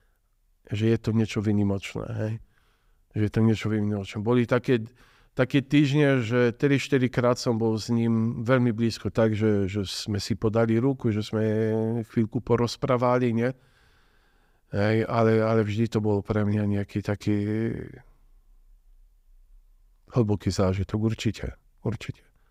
że jest to nieco wynimoczne, hej. Że to nieco wynimoczne. Byli takie takie tygodnie, że tyle czy 4 razy z nim bardzo blisko, tak że żeśmy się podali ręku, żeśmy chwilku porozmawiali, nie? Ej, ale, ale vždy to bol pre mňa nejaký taký hlboký zážitok, určite, určite.